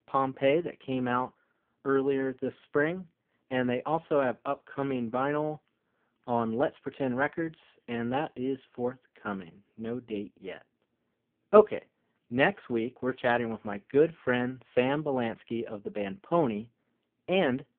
Pompeii that came out earlier this spring. And they also have upcoming vinyl on Let's Pretend Records, and that is forthcoming. No date yet. Okay, next week we're chatting with my good friend Sam Balanski of the band Pony and